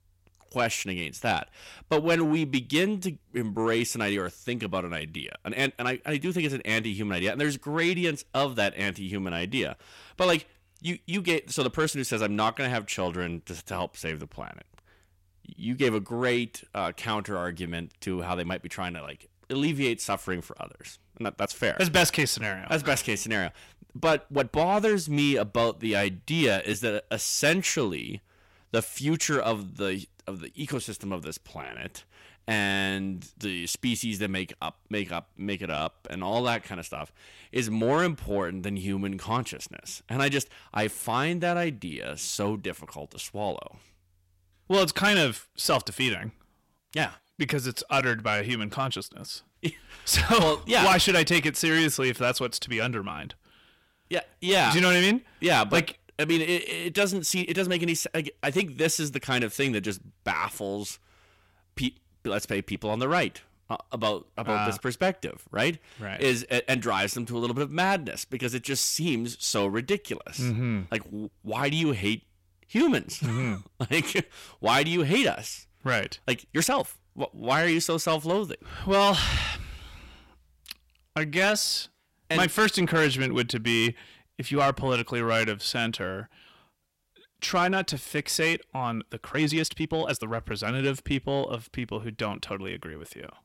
question against that. But when we begin to embrace an idea or think about an idea, and an, and I, I do think it's an anti-human idea, and there's gradients of that anti-human idea. But like you, you gave so the person who says I'm not going to have children to, to help save the planet, you gave a great uh, counter argument to how they might be trying to like alleviate suffering for others, and that that's fair. That's best case scenario. That's best case scenario. But what bothers me about the idea is that essentially the future of the of the ecosystem of this planet and the species that make up make up make it up and all that kind of stuff is more important than human consciousness. And I just I find that idea so difficult to swallow. Well it's kind of self defeating. Yeah. Because it's uttered by a human consciousness. So well, yeah. why should I take it seriously if that's what's to be undermined? Yeah, yeah. Do you know what I mean? Yeah, but like, I mean, it, it doesn't seem it doesn't make any sense. I think this is the kind of thing that just baffles pe- let's say people on the right uh, about about uh, this perspective, right? Right. Is and drives them to a little bit of madness because it just seems so ridiculous. Mm-hmm. Like, why do you hate humans? Mm-hmm. like, why do you hate us? Right. Like yourself. Why are you so self-loathing? Well, I guess. And My first encouragement would to be, if you are politically right of center, try not to fixate on the craziest people as the representative people of people who don't totally agree with you.